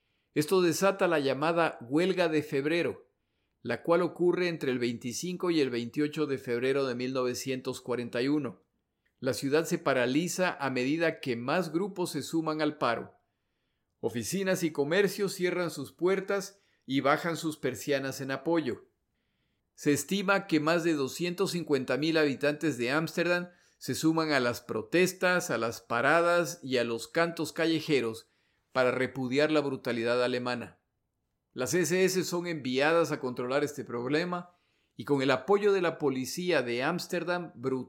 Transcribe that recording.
Esto desata la llamada Huelga de Febrero. La cual ocurre entre el 25 y el 28 de febrero de 1941. La ciudad se paraliza a medida que más grupos se suman al paro. Oficinas y comercios cierran sus puertas y bajan sus persianas en apoyo. Se estima que más de 250.000 habitantes de Ámsterdam se suman a las protestas, a las paradas y a los cantos callejeros para repudiar la brutalidad alemana. Las SS son enviadas a controlar este problema y con el apoyo de la policía de Ámsterdam